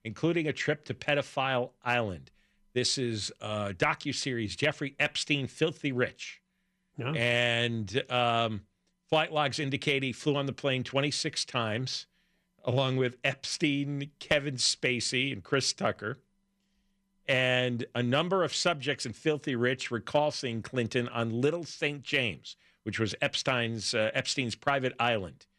Including a trip to Pedophile Island. This is a docuseries, Jeffrey Epstein, Filthy Rich. Yeah. And um, flight logs indicate he flew on the plane 26 times, along with Epstein, Kevin Spacey, and Chris Tucker. And a number of subjects in Filthy Rich recall seeing Clinton on Little St. James, which was Epstein's, uh, Epstein's private island.